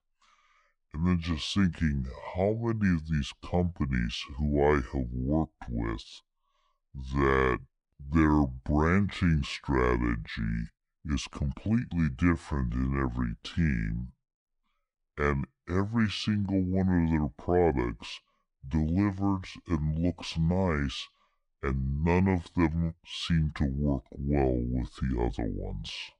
and then just thinking how many of these companies who i have worked with that their branching strategy is completely different in every team and every single one of their products delivers and looks nice and none of them seem to work well with the other ones